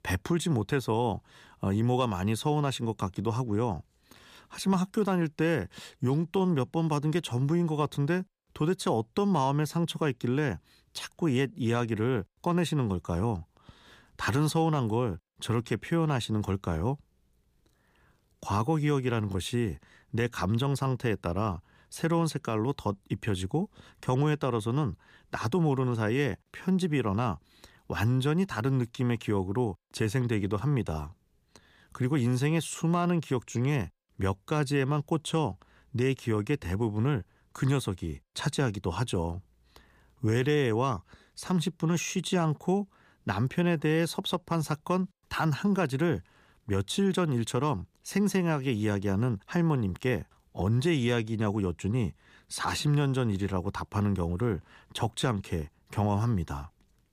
베풀지 못해서 이모가 많이 서운하신 것 같기도 하고요. 하지만 학교 다닐 때 용돈 몇번 받은 게 전부인 것 같은데 도대체 어떤 마음의 상처가 있길래 자꾸 옛 이야기를 꺼내시는 걸까요? 다른 서운한 걸 저렇게 표현하시는 걸까요? 과거 기억이라는 것이 내 감정 상태에 따라 새로운 색깔로 덧 입혀지고 경우에 따라서는 나도 모르는 사이에 편집이 일어나 완전히 다른 느낌의 기억으로 재생되기도 합니다. 그리고 인생의 수많은 기억 중에 몇 가지에만 꽂혀 내 기억의 대부분을 그 녀석이 차지하기도 하죠. 외래에와 30분을 쉬지 않고 남편에 대해 섭섭한 사건 단한 가지를 며칠 전 일처럼 생생하게 이야기하는 할머님께 언제 이야기냐고 여쭈니 40년 전 일이라고 답하는 경우를 적지 않게 경험합니다.